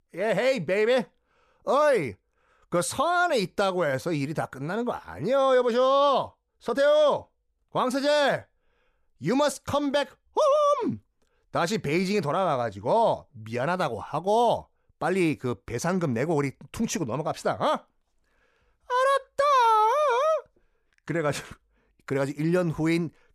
예, 헤이, 베이비? 어이! 그, 서안에 있다고 해서 일이 다 끝나는 거 아니에요, 여보쇼! 서태우! 광서제! You must come back home! 다시 베이징에 돌아가가지고, 미안하다고 하고, 빨리 그, 배상금 내고, 우리 퉁치고 넘어갑시다, 아, 어? 알았다! 그래가지고, 그래가지고 1년 후인